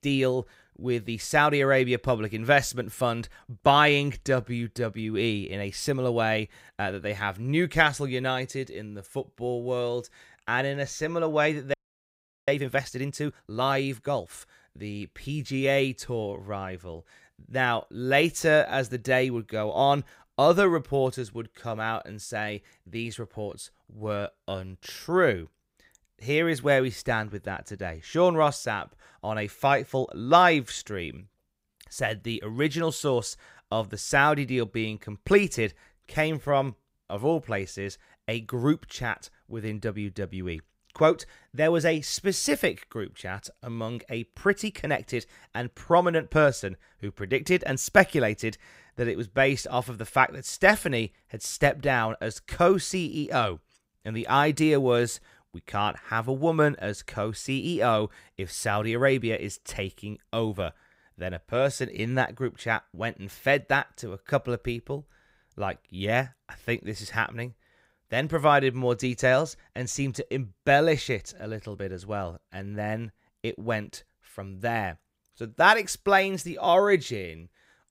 deal. With the Saudi Arabia Public Investment Fund buying WWE in a similar way uh, that they have Newcastle United in the football world, and in a similar way that they've invested into Live Golf, the PGA Tour rival. Now, later as the day would go on, other reporters would come out and say these reports were untrue. Here is where we stand with that today. Sean Ross Sapp on a fightful live stream said the original source of the Saudi deal being completed came from, of all places, a group chat within WWE. Quote There was a specific group chat among a pretty connected and prominent person who predicted and speculated that it was based off of the fact that Stephanie had stepped down as co CEO, and the idea was. We can't have a woman as co CEO if Saudi Arabia is taking over. Then a person in that group chat went and fed that to a couple of people, like, Yeah, I think this is happening. Then provided more details and seemed to embellish it a little bit as well. And then it went from there. So that explains the origin